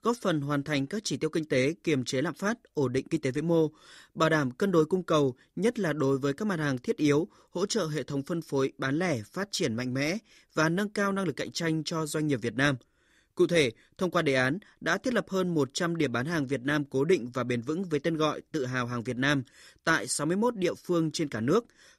góp phần hoàn thành các chỉ tiêu kinh tế kiềm chế lạm phát, ổn định kinh tế vĩ mô, bảo đảm cân đối cung cầu, nhất là đối với các mặt hàng thiết yếu, hỗ trợ hệ thống phân phối bán lẻ phát triển mạnh mẽ và nâng cao năng lực cạnh tranh cho doanh nghiệp Việt Nam. Cụ thể, thông qua đề án đã thiết lập hơn 100 điểm bán hàng Việt Nam cố định và bền vững với tên gọi Tự hào hàng Việt Nam tại 61 địa phương trên cả nước,